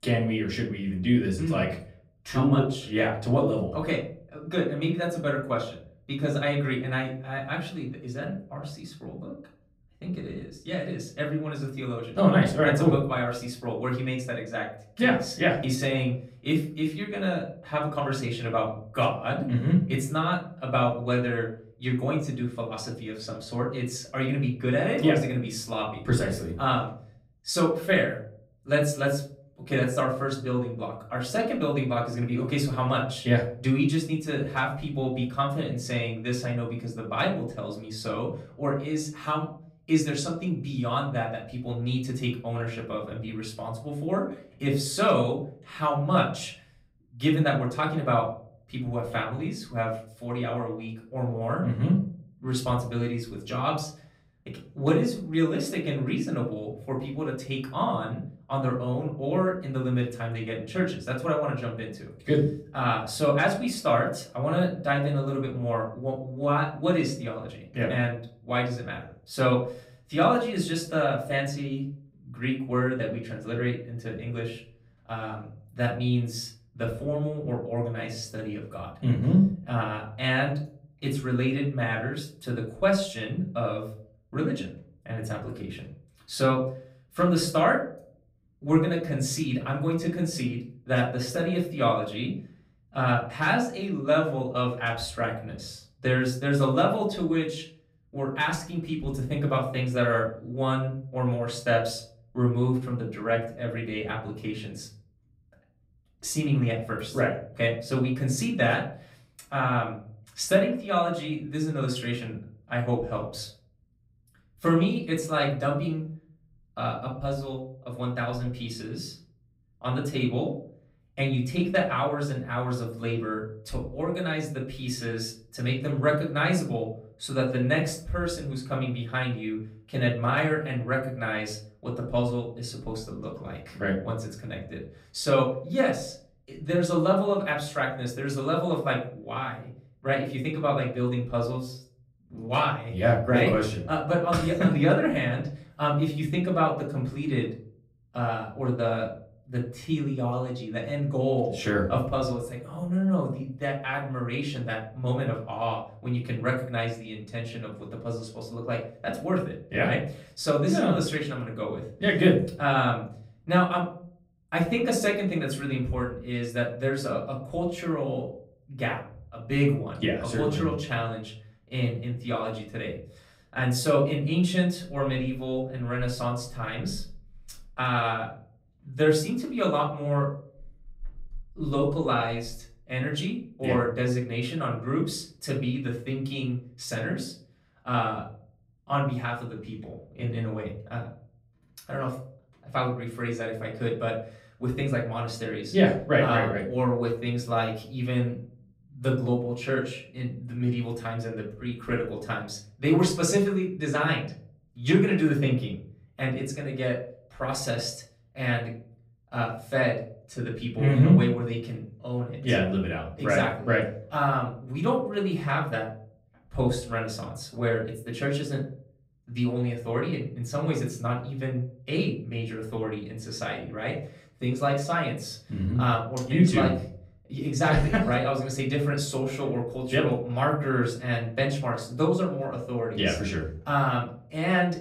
can we or should we even do this mm. it's like how much yeah, to what level? Okay. Good. And maybe that's a better question. Because I agree. And I, I actually is that an R. C. Sproul book? I think it is. Yeah, it is. Everyone is a theologian. Oh, nice. All right. It's cool. a book by R. C. Sproul, where he makes that exact case. Yeah. yeah. He's saying if if you're gonna have a conversation about God, mm-hmm. it's not about whether you're going to do philosophy of some sort. It's are you gonna be good at it yeah. or is it gonna be sloppy? Precisely. Um so fair. Let's let's Okay, that's our first building block. Our second building block is going to be okay, so how much? Yeah. Do we just need to have people be confident in saying this I know because the Bible tells me so, or is how is there something beyond that that people need to take ownership of and be responsible for? If so, how much given that we're talking about people who have families, who have 40 hour a week or more mm-hmm. responsibilities with jobs? Like what is realistic and reasonable for people to take on? On their own or in the limited time they get in churches. That's what I want to jump into. Good. Uh, so as we start, I want to dive in a little bit more. What what, what is theology yep. and why does it matter? So theology is just a fancy Greek word that we transliterate into English. Um, that means the formal or organized study of God mm-hmm. uh, and its related matters to the question of religion and its application. So from the start. We're going to concede, I'm going to concede that the study of theology uh, has a level of abstractness. There's, there's a level to which we're asking people to think about things that are one or more steps removed from the direct everyday applications, seemingly at first. Right. Okay. So we concede that. Um, studying theology, this is an illustration I hope helps. For me, it's like dumping uh, a puzzle. Of one thousand pieces, on the table, and you take the hours and hours of labor to organize the pieces to make them recognizable, so that the next person who's coming behind you can admire and recognize what the puzzle is supposed to look like right. once it's connected. So yes, there's a level of abstractness. There's a level of like why, right? If you think about like building puzzles, why? Yeah, great right? question. Uh, but on the on the other hand, um, if you think about the completed. Uh, or the the teleology, the end goal sure. of puzzle. It's like, oh, no, no, no, the, that admiration, that moment of awe when you can recognize the intention of what the puzzle is supposed to look like, that's worth it. Yeah. Right? So, this yeah. is an illustration I'm going to go with. Yeah, good. Um, now, I'm, I think a second thing that's really important is that there's a, a cultural gap, a big one, yeah, a certainly. cultural challenge in in theology today. And so, in ancient or medieval and Renaissance times, uh, there seemed to be a lot more localized energy or yeah. designation on groups to be the thinking centers uh, on behalf of the people in, in a way. Uh, I don't know if, if I would rephrase that if I could, but with things like monasteries. Yeah, right, um, right, right. Or with things like even the global church in the medieval times and the pre critical times, they were specifically designed. You're going to do the thinking and it's going to get. Processed and uh, fed to the people mm-hmm. in a way where they can own it. Yeah, and live it out exactly. Right. right. Um, we don't really have that post-renaissance where it's the church isn't the only authority, and in some ways, it's not even a major authority in society. Right. Things like science, mm-hmm. um, or things YouTube. like. Exactly, right? I was going to say different social or cultural yep. markers and benchmarks. Those are more authorities. Yeah, for sure. Um, and